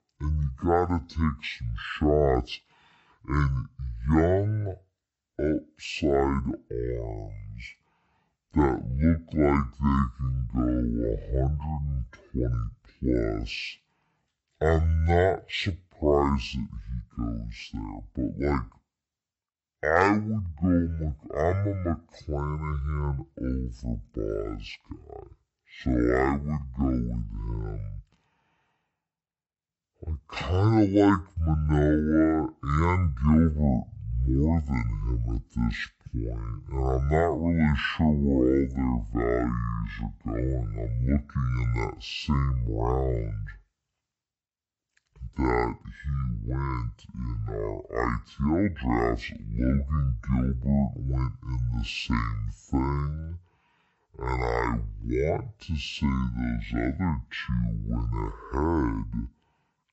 and you got to take some shots and young upside arms that look like they can go 120 plus i'm not surprised that he goes there but like I would go. I'm a McClanahan over Boz guy, so I would go with him. I kind of like Manoa and Gilbert more than him at this point, and I'm not really sure where all their values are going. I'm looking in that same round that he went in our ITL drafts. Logan Gilbert went in the same thing, and I want to say those other two went ahead